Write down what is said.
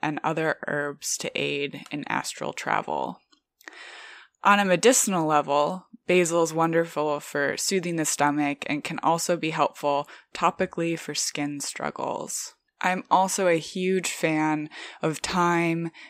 and other herbs to aid in astral travel. On a medicinal level, basil is wonderful for soothing the stomach and can also be helpful topically for skin struggles. I'm also a huge fan of thyme,